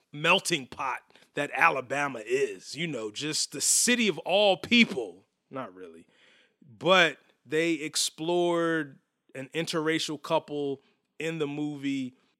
melting pot that Alabama is, you know, just the city of all people, not really. But they explored an interracial couple in the movie,